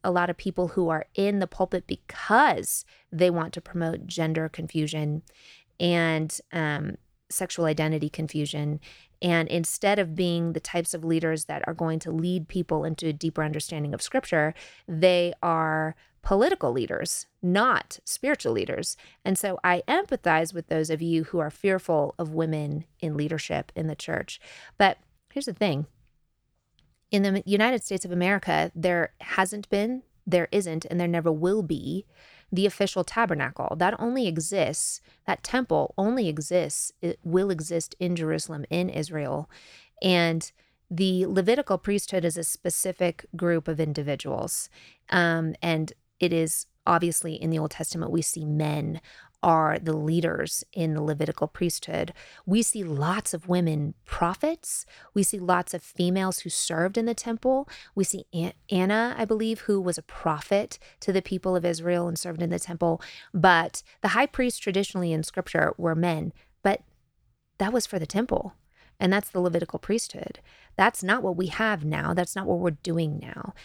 a lot of people who are in the pulpit because they want to promote gender confusion, and um, sexual identity confusion. And instead of being the types of leaders that are going to lead people into a deeper understanding of scripture, they are political leaders, not spiritual leaders. And so I empathize with those of you who are fearful of women in leadership in the church. But here's the thing in the United States of America, there hasn't been, there isn't, and there never will be. The official tabernacle that only exists, that temple only exists, it will exist in Jerusalem, in Israel. And the Levitical priesthood is a specific group of individuals. Um, and it is obviously in the Old Testament, we see men. Are the leaders in the Levitical priesthood? We see lots of women prophets. We see lots of females who served in the temple. We see Aunt Anna, I believe, who was a prophet to the people of Israel and served in the temple. But the high priests traditionally in scripture were men, but that was for the temple. And that's the Levitical priesthood. That's not what we have now. That's not what we're doing now.